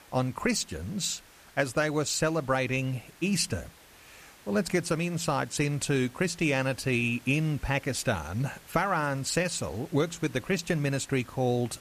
on Christians as they were celebrating Easter. Well, let's get some insights into Christianity in Pakistan. Farhan Cecil works with the Christian ministry called